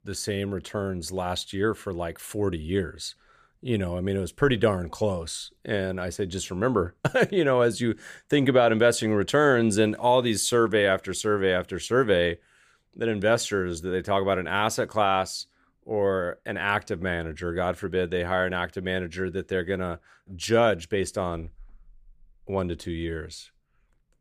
the same returns last year for like 40 years. You know, I mean, it was pretty darn close. And I say, just remember, you know, as you think about investing returns and all these survey after survey after survey that investors that they talk about an asset class or an active manager. God forbid they hire an active manager that they're going to judge based on one to two years.